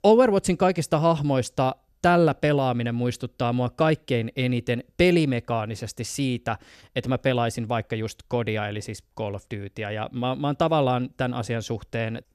Overwatchin kaikista hahmoista... Tällä pelaaminen muistuttaa mua kaikkein eniten pelimekaanisesti siitä, että mä pelaisin vaikka just Kodia, eli siis Call of Dutyä. Ja mä, mä oon tavallaan tämän asian suhteen